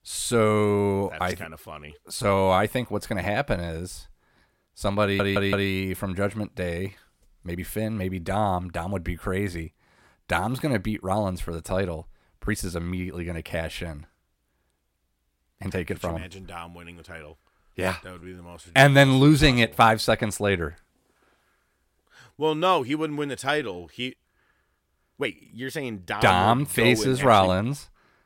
So That's th- kind of funny. So I think what's going to happen is somebody from Judgment Day, maybe Finn, maybe Dom. Dom would be crazy. Dom's going to beat Rollins for the title. Priest is immediately going to cash in and I take it from you him. Imagine Dom winning the title. Yeah. That would be the most. And then losing the it five seconds later. Well, no, he wouldn't win the title. He wait. You're saying Donald Dom Cohen faces actually... Rollins